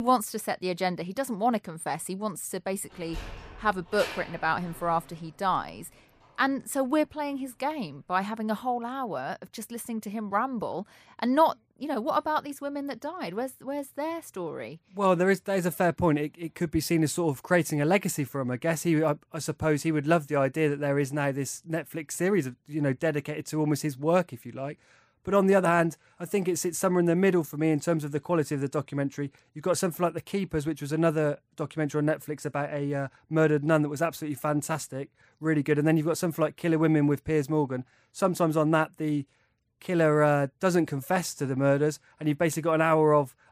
wants to set the agenda. He doesn't want to confess. He wants to basically have a book written about him for after he dies and so we're playing his game by having a whole hour of just listening to him ramble and not you know what about these women that died where's, where's their story well there is there's a fair point it, it could be seen as sort of creating a legacy for him i guess he I, I suppose he would love the idea that there is now this netflix series of you know dedicated to almost his work if you like but on the other hand, I think it sits somewhere in the middle for me in terms of the quality of the documentary. You've got something like The Keepers, which was another documentary on Netflix about a uh, murdered nun that was absolutely fantastic, really good. And then you've got something like Killer Women with Piers Morgan. Sometimes on that, the. Killer uh, doesn't confess to the murders, and you've basically got an hour of